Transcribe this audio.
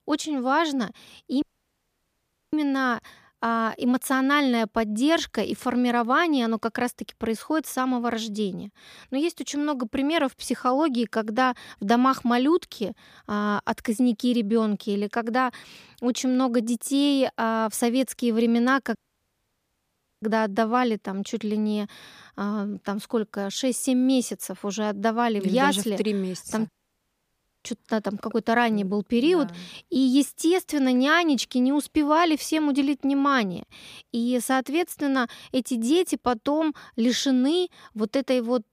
очень важно именно... А эмоциональная поддержка и формирование, оно как раз-таки происходит с самого рождения. Но есть очень много примеров в психологии, когда в домах малютки а, отказники ребенки, или когда очень много детей а, в советские времена, когда отдавали там, чуть ли не а, там, сколько, 6-7 месяцев уже, отдавали Или в ясли, даже в Три месяца. Там, что-то, там какой-то ранний был период. Да. И, естественно, нянечки не успевали всем уделить внимание. И, соответственно, эти дети потом лишены вот этой вот